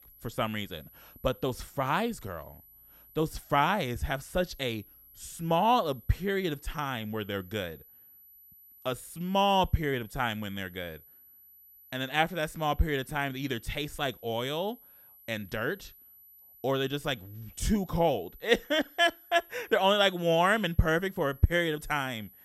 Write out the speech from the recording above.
for some reason. But those fries, girl, those fries have such a small period of time where they're good. A small period of time when they're good. And then after that small period of time, they either taste like oil and dirt or they're just, like, too cold. Only like warm and perfect for a period of time,